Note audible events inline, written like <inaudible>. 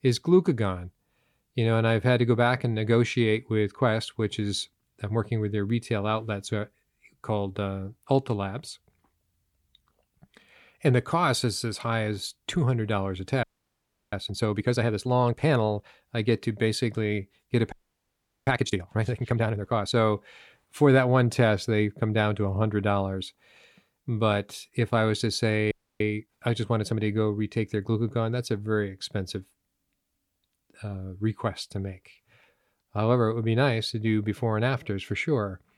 is glucagon you know and i've had to go back and negotiate with quest which is i'm working with their retail outlets called uh, ulta labs and the cost is as high as $200 a test and so because i have this long panel i get to basically get a package deal right <laughs> they can come down in their cost so for that one test they come down to $100 but if i was to say i just wanted somebody to go retake their glucagon that's a very expensive uh, request to make however it would be nice to do before and afters for sure